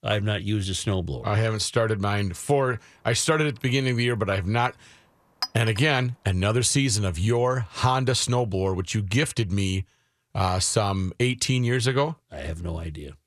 I've not used a snowblower. I haven't started mine before. I started at the beginning of the year, but I have not. And again, another season of your Honda snowblower, which you gifted me uh, some 18 years ago. I have no idea.